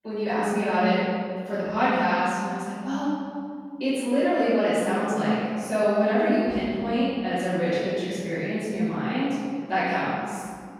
when you asked me about it for the podcast, and I was like, well, it's literally what it sounds like. So, whatever you pinpoint as a rich bitch experience in your mind, that counts.